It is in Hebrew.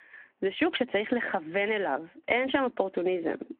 זה שוק שצריך לכוון אליו אין שם אופורטוניזם